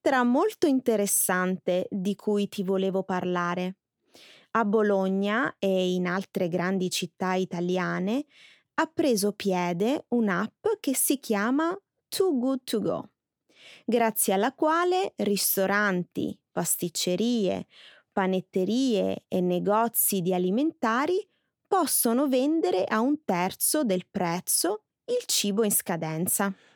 molto interessante di cui ti volevo parlare. A Bologna e in altre grandi città italiane ha preso piede un'app che si chiama Too Good to Go, grazie alla quale ristoranti, pasticcerie, panetterie e negozi di alimentari possono vendere a un terzo del prezzo il cibo in scadenza.